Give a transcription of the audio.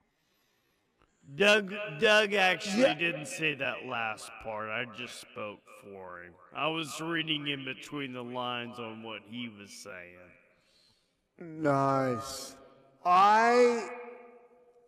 doug doug actually yeah. didn't say that last part i just spoke for him i was reading in between the lines on what he was saying nice i